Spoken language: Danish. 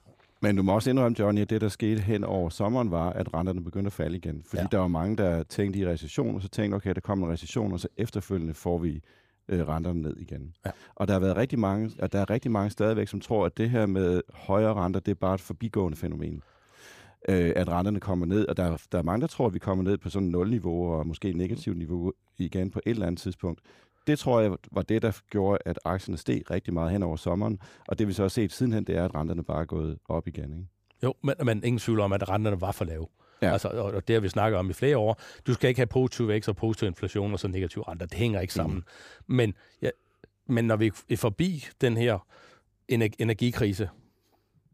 Men du må også indrømme, Johnny, at det, der skete hen over sommeren, var, at renterne begyndte at falde igen. Fordi ja. der var mange, der tænkte i recession, og så tænkte, okay, der kommer en recession, og så efterfølgende får vi øh, renterne ned igen. Ja. Og der har været rigtig mange, der er rigtig mange stadigvæk, som tror, at det her med højere renter, det er bare et forbigående fænomen. Øh, at renterne kommer ned, og der, der, er mange, der tror, at vi kommer ned på sådan et nulniveau, og måske et negativt niveau igen på et eller andet tidspunkt. Det tror jeg var det, der gjorde, at aktierne steg rigtig meget hen over sommeren. Og det vi så har set sidenhen, det er, at renterne bare er gået op igen. Ikke? Jo, men, men ingen tvivl om, at renterne var for lave. Ja. Altså, og det har vi snakket om i flere år. Du skal ikke have positiv vækst og positiv inflation og så negativ renter. Det hænger ikke sammen. Ja. Men, ja, men når vi er forbi den her energikrise.